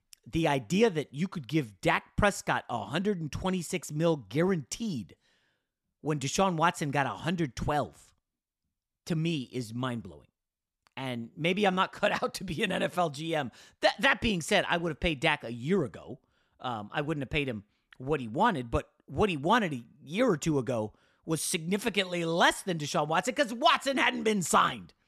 the idea that you could give Dak Prescott 126 mil guaranteed when Deshaun Watson got 112 to me is mind blowing. And maybe I'm not cut out to be an NFL GM. Th- that being said, I would have paid Dak a year ago. Um, I wouldn't have paid him what he wanted, but what he wanted a year or two ago. Was significantly less than Deshaun Watson because Watson hadn't been signed.